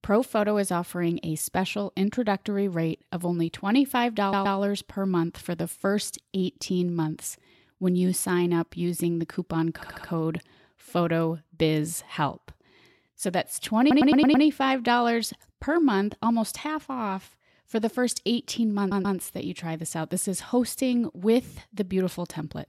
ProPhoto is offering a special introductory rate of only $25 per month for the first 18 months when you sign up using the coupon code PhotoBizHelp. So that's $25 per month, almost half off for the first 18 months that you try this out. This is hosting with the beautiful